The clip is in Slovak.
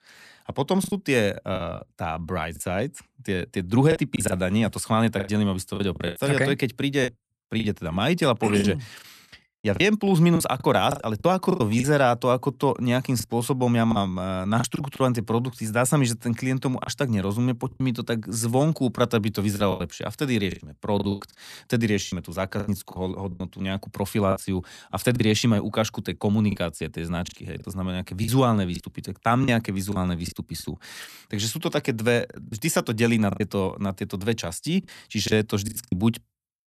A potom sú tie, uh, tá bright side, tie, tie druhé typy zadaní, ja to schválne tak delím, aby ste to vedel predstaviť, okay. a to je, keď príde, príde teda majiteľ a povie, mm. že... Ja viem plus-minus ako rástať, ale to, ako to vyzerá, to, ako to nejakým spôsobom ja mám naštruktúrované tie produkty, zdá sa mi, že ten klient tomu až tak nerozumie. Poďte mi to tak zvonku upratať, aby to vyzeralo lepšie. A vtedy riešime produkt, vtedy riešime tú zákaznícku hodnotu, nejakú profiláciu a vtedy riešime aj ukážku tej komunikácie, tej značky. Hej. To znamená nejaké vizuálne výstupy, tak tam nejaké vizuálne výstupy sú. Takže sú to také dve, vždy sa to delí na tieto, na tieto dve časti, čiže je to vždycky buď...